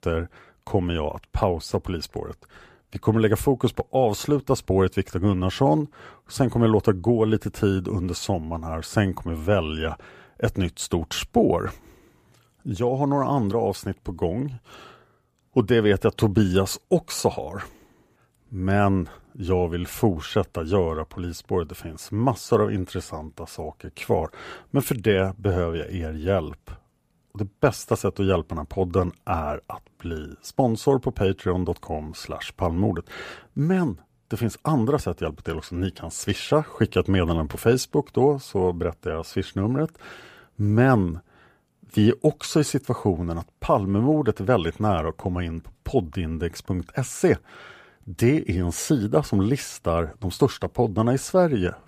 kommer jag att pausa polisspåret. Vi kommer lägga fokus på att avsluta spåret Victor Gunnarsson. Sen kommer vi låta gå lite tid under sommaren. Här. Sen kommer vi välja ett nytt stort spår. Jag har några andra avsnitt på gång. Och det vet jag att Tobias också har. Men jag vill fortsätta göra polisspåret. Det finns massor av intressanta saker kvar. Men för det behöver jag er hjälp. Och det bästa sättet att hjälpa den här podden är att bli sponsor på patreon.com slash Men det finns andra sätt att hjälpa till också. Ni kan swisha, skicka ett meddelande på Facebook då så berättar jag swishnumret. Men vi är också i situationen att palmordet är väldigt nära att komma in på poddindex.se. Det är en sida som listar de största poddarna i Sverige